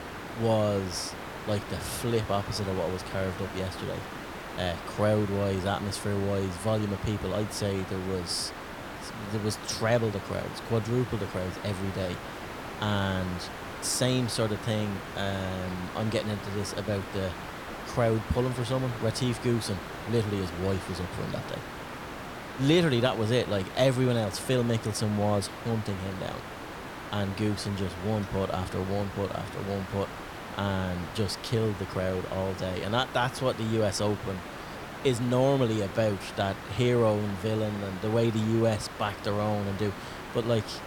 was like the flip opposite of what was carved up yesterday. Uh, crowd wise, atmosphere wise, volume of people, I'd say there was there was treble the crowds, quadruple the crowds every day. And same sort of thing. Um I'm getting into this about the crowd pulling for someone. Ratif Goosen, literally his wife was up for him that day. Literally that was it Like everyone else Phil Mickelson was Hunting him down And Goosen just One putt After one putt After one putt And just killed The crowd all day And that, that's what The US Open Is normally about That hero And villain And the way the US Back their own And do But like